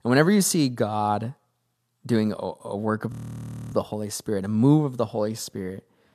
And whenever you see God doing a work of the Holy Spirit, a move of the Holy Spirit,